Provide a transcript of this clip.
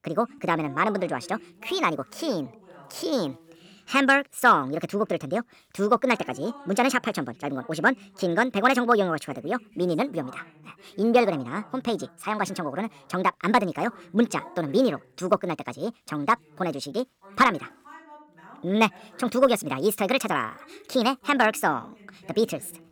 그리고 그 다음에는 많은 분들 좋아하시죠 퀸 아니고 킨, 킨, Hamburg Song 이렇게 두곡 들을 텐데요 두곡 끝날 때까지, 문자는 샵 8000번, 짧은 건 50원, 긴건 100원의 정보 이용료가 추가되고요, 미니는 무료입니다. 인별그램이나 홈페이지, 사연과 신청곡으로는 정답 안 받으니까요, 문자 또는 미니로 두곡 끝날 때까지 정답 보내주시기 바랍니다. 네. 총두 곡이었습니다. 이스터에그를 찾아라. 킨의 햄버그 송. The Beatles,